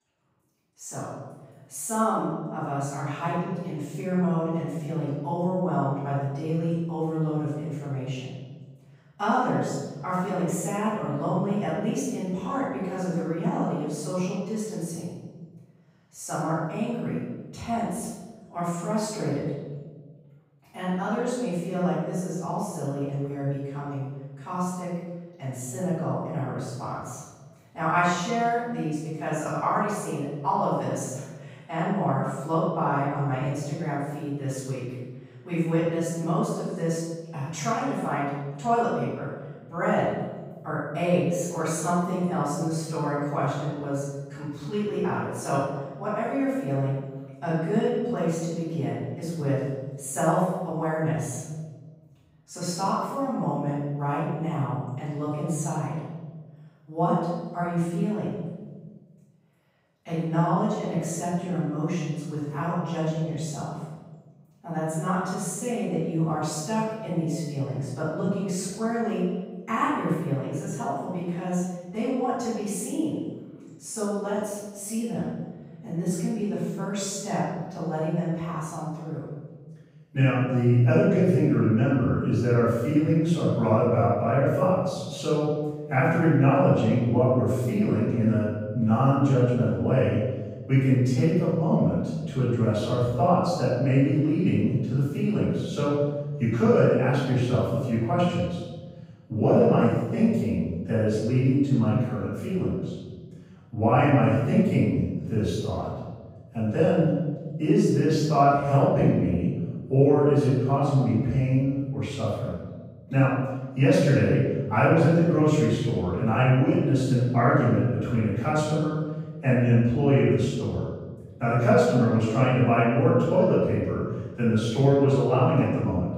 So, some of us are heightened in fear mode and feeling overwhelmed by the daily overload of information. Others are feeling sad or lonely, at least in part because of the reality of social distancing. Some are angry, tense. Or frustrated. And others may feel like this is all silly and we are becoming caustic and cynical in our response. Now, I share these because I've already seen all of this and more float by on my Instagram feed this week. We've witnessed most of this uh, trying to find toilet paper, bread, or eggs, or something else in the store in question was completely out of it. So, whatever you're feeling, a good place to begin is with self awareness. So stop for a moment right now and look inside. What are you feeling? Acknowledge and accept your emotions without judging yourself. Now, that's not to say that you are stuck in these feelings, but looking squarely at your feelings is helpful because they want to be seen. So let's see them. And this can be the first step to letting them pass on through. Now, the other good thing to remember is that our feelings are brought about by our thoughts. So, after acknowledging what we're feeling in a non judgmental way, we can take a moment to address our thoughts that may be leading to the feelings. So, you could ask yourself a few questions What am I thinking that is leading to my current feelings? Why am I thinking? This thought, and then, is this thought helping me or is it causing me pain or suffering? Now, yesterday I was at the grocery store and I witnessed an argument between a customer and an employee of the store. Now, the customer was trying to buy more toilet paper than the store was allowing at the moment.